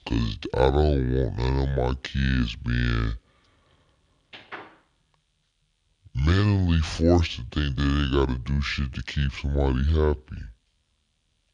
I don't want none of my kids being. Mentally forced to think that they gotta do shit to keep somebody happy.